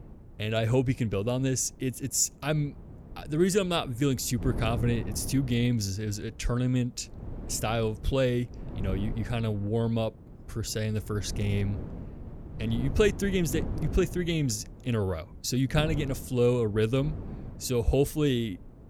And I hope he can build on this. It's—it's. It's, I'm the reason I'm not feeling super confident. It's two games. is a tournament style of play. You know, you, you kind of warm up per se in the first game and you, you play three games that you play three games in a row. So you kind of get in a flow, a rhythm. So hopefully